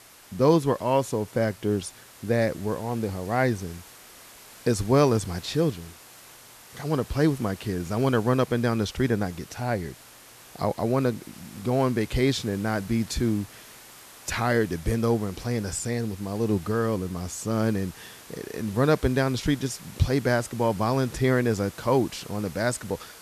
those were also factors that were on the horizon as well as my children like i want to play with my kids i want to run up and down the street and not get tired i, I want to go on vacation and not be too Tired to bend over and play in the sand with my little girl and my son and, and run up and down the street, just play basketball, volunteering as a coach on the basketball.